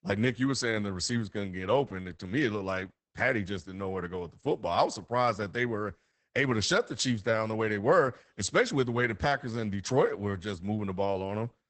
like Nick, you were saying the receivers couldn't get open. And to me, it looked like Patty just didn't know where to go with the football. I was surprised that they were able to shut the Chiefs down the way they were, especially with the way the Packers in Detroit were just moving the ball on them.